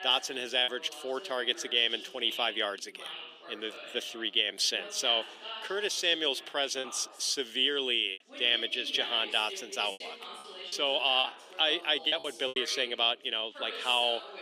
Dotson has averaged four targets a game and twenty-five yards a game in the the three games since. So Curtis Samuel's presence severely damages Jahan Dotson's outlook. So uh, I I get what Billy is saying about you know like how